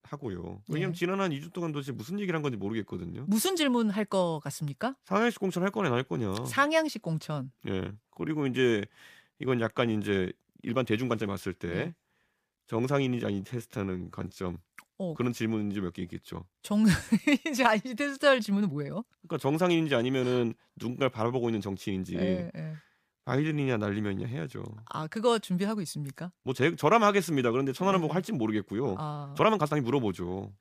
하고요. 왜냐하면 예. 지난 한2주 동안 도대체 무슨 얘기를 한 건지 모르겠거든요. 무슨 질문 할것 같습니까? 상향식 공천 할 거냐, 안할 거냐? 상향식 공천. 예. 그리고 이제 이건 약간 이제 일반 대중 관점에서 봤을 때 예? 정상인지 인 아닌 지 테스트하는 관점. 어. 그런 질문이 좀몇개 있겠죠. 정상인지 아닌지 테스트할 질문은 뭐예요? 그러니까 정상인지 아니면은 누군가 바라보고 있는 정치인인지. 예, 예. 아이들이냐 날리면냐 해야죠. 아 그거 준비하고 있습니까? 뭐 제, 저라면 하겠습니다. 그런데 천안한뭐 네. 할지 모르겠고요. 아... 저라면 가서 당연히 물어보죠.